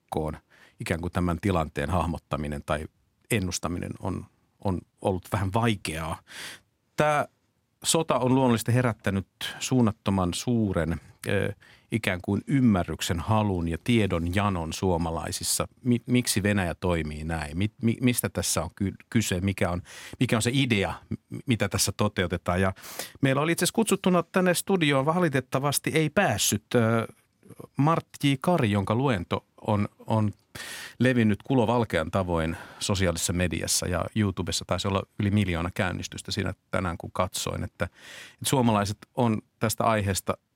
ikään kuin tämän tilanteen hahmottaminen tai ennustaminen on, on ollut vähän vaikeaa. Tämä sota on luonnollisesti herättänyt suunnattoman suuren ikään kuin ymmärryksen halun ja tiedon janon suomalaisissa. Miksi Venäjä toimii näin? Mistä tässä on kyse? Mikä on, mikä on se idea, mitä tässä toteutetaan? Ja meillä oli itse kutsuttuna tänne studioon valitettavasti ei päässyt Martti Kari, jonka luento on, on levinnyt kulovalkean tavoin sosiaalisessa mediassa ja YouTubessa. Taisi olla yli miljoona käynnistystä – siinä tänään, kun katsoin. Että, että suomalaiset on tästä aiheesta